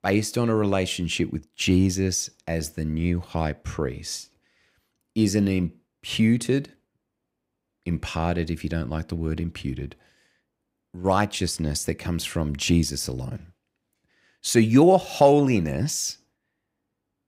based on a relationship with Jesus as the new high priest, is an imputed, imparted, if you don't like the word imputed, righteousness that comes from Jesus alone. So your holiness